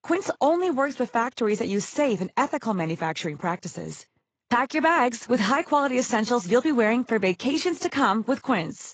Quince only works with factories that use safe and ethical manufacturing practices. Pack your bags with high-quality essentials you'll be wearing for vacations to come with Quince.